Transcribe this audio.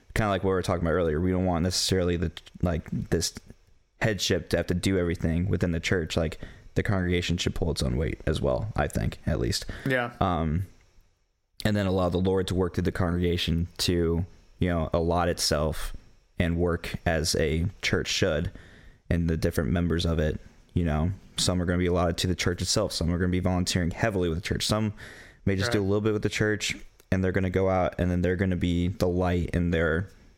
Kind of like what we were talking about earlier. We don't want necessarily the like this Headship to have to do everything within the church, like the congregation should pull its own weight as well. I think, at least, yeah. Um, and then allow the Lord to work through the congregation to you know allot itself and work as a church should. And the different members of it, you know, some are going to be allotted to the church itself, some are going to be volunteering heavily with the church, some may just do a little bit with the church and they're going to go out and then they're going to be the light in their